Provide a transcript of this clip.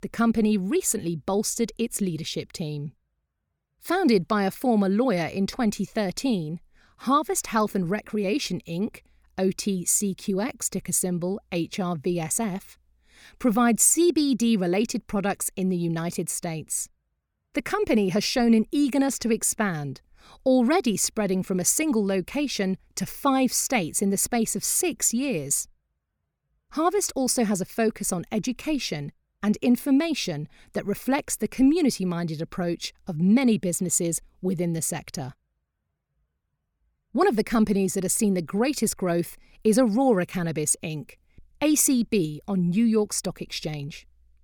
the company recently bolstered its leadership team founded by a former lawyer in 2013 harvest health and recreation inc otcqx ticker symbol hrvsf provides cbd related products in the united states the company has shown an eagerness to expand Already spreading from a single location to five states in the space of six years. Harvest also has a focus on education and information that reflects the community minded approach of many businesses within the sector. One of the companies that has seen the greatest growth is Aurora Cannabis Inc., ACB on New York Stock Exchange,